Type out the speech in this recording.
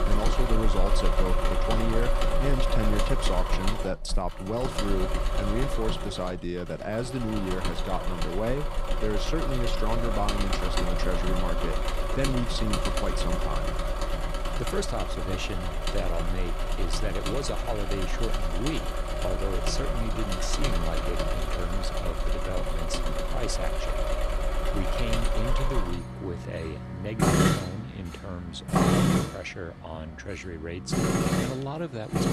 and also the results at both the twenty year and ten year tips auction that stopped well through and reinforced this idea that as the new year has gotten underway, there is certainly a stronger buying interest in the treasury market than we've seen for quite some time. The first observation that I'll make is that it was a holiday shortened week, although it certainly didn't seem like it in terms of the developments and the price action. We came into the week with a negative tone in terms of upward pressure on Treasury rates, and a lot of that was